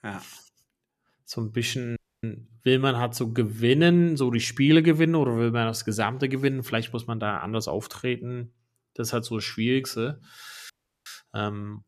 Ja. So ein bisschen. Will man halt so gewinnen, so die Spiele gewinnen oder will man das Gesamte gewinnen? Vielleicht muss man da anders auftreten. Das ist halt so das Schwierigste. Ähm,